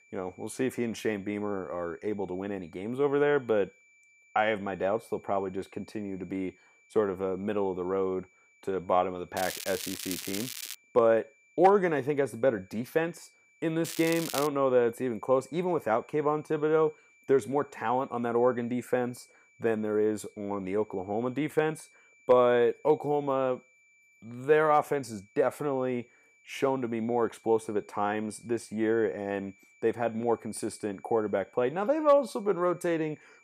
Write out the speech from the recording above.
you know, we'll see if he and Shane Beamer are able to win any games over there. But I have my doubts. They'll probably just continue to be sort of a middle of the road to bottom of the pack SEC team. But Oregon, I think, has the better defense in this game. I don't know that it's even close. Even without Kayvon Thibodeau, there's more talent on that Oregon defense. Than there is on the Oklahoma defense, but Oklahoma, their offense is definitely shown to be more explosive at times this year, and they've had more consistent quarterback play. Now, they've also been rotating